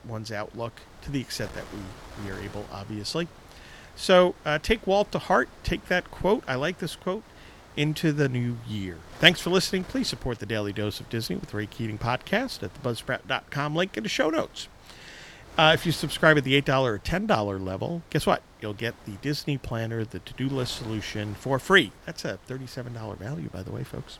one's outlook. To the extent that we we are able, obviously. So uh, take Walt to heart. Take that quote. I like this quote into the new year thanks for listening please support the daily dose of disney with ray keating podcast at the buzzsprout.com link in the show notes uh, if you subscribe at the $8 or $10 level guess what you'll get the disney planner the to-do list solution for free that's a $37 value by the way folks